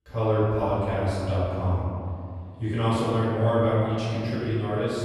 You can also learn more about each contributing